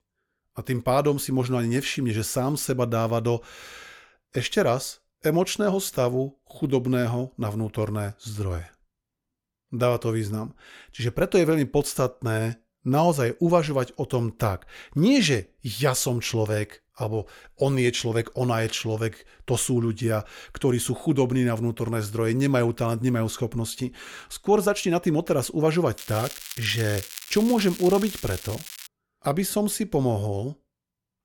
A tým pádom si možno ani nevšimne, že sám seba dáva do... Ešte raz, emočného stavu chudobného na vnútorné zdroje. Dáva to význam. Čiže preto je veľmi podstatné naozaj uvažovať o tom tak. Nie, že ja som človek, alebo on je človek, ona je človek, to sú ľudia, ktorí sú chudobní na vnútorné zdroje, nemajú talent, nemajú schopnosti. Skôr začni na tým odteraz uvažovať tak, že čo môžem urobiť preto, aby som si pomohol,